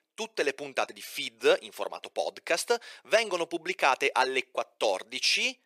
tutte le puntate di Feed in formato podcast vengono pubblicate alle 14